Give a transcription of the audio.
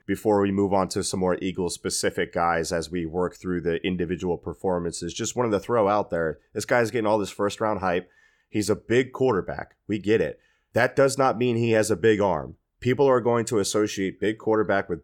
before we move on to some more eagle specific guys as we work through the individual performances just wanted to throw out there this guy's getting all this first round hype he's a big quarterback we get it that does not mean he has a big arm People are going to associate big quarterback with